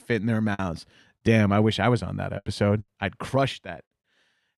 fit in their mouths. Damn, I wish I was on that episode. I'd crush that.